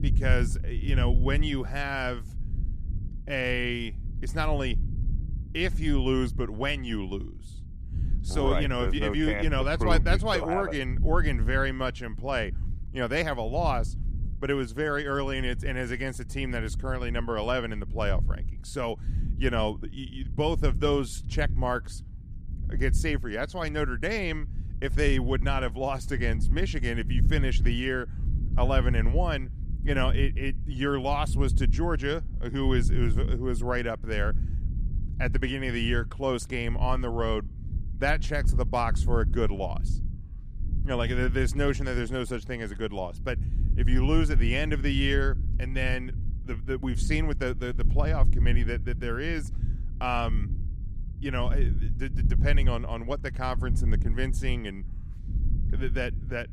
because you know, when you have a it's not only if you lose, but when you lose. So, right. you know, There's if no if you you know, that's why that's why Oregon Oregon very much in play. You know, they have a loss. But it was very early, and it's and is against a team that is currently number eleven in the playoff rankings. So, you know, you, you, both of those check marks get safer. That's why Notre Dame, if they would not have lost against Michigan, if you finish the year eleven and one, you know, it, it your loss was to Georgia, who is who is who is right up there at the beginning of the year, close game on the road. That checks the box for a good loss. You know, like this notion that there's no such thing as a good loss, but. If you lose at the end of the year, and then the, the, we've seen with the, the, the playoff committee that, that there is, um, you know, d- d- depending on, on what the conference and the convincing and th- that, that